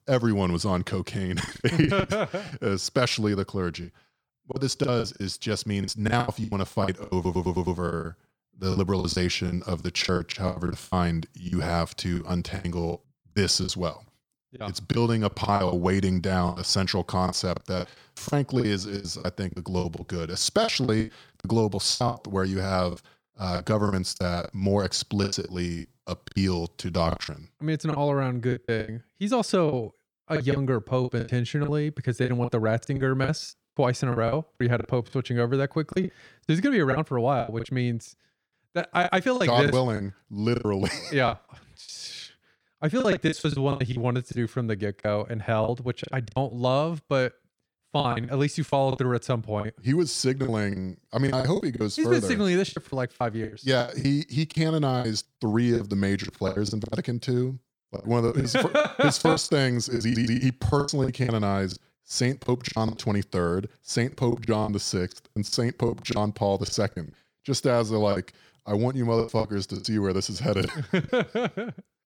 everyone was on cocaine in the 80s, especially the clergy. What this does is just means now, if you want to fight over the liberalization of the church, however defined, you have to untangle this as well. Yeah. It's building a pile, weighting down a central concept that frankly is is, I think, a global good, especially the global south where you have uh, governments that more explicitly appeal to doctrine. I mean, it's an all around good thing. He's also a younger Pope intentionally because they didn't want the Ratzinger mess twice in a row, where you had a Pope switching over that quickly. So he's gonna be around for a while, which means that I, I feel like God this, willing, literally. Yeah. I feel like this was one that he wanted to do from the get go and held, which I don't love, but fine. At least you followed through at some point. He was signaling. I mean, I hope he goes He's further. He's been signaling this shit for like five years. Yeah, he he canonized three of the major players in Vatican II. Like one of the, his his first things is he he personally canonized Saint Pope John the Twenty Third, Saint Pope John the Sixth, and Saint Pope John Paul the Second. Just as a like, I want you motherfuckers to see where this is headed.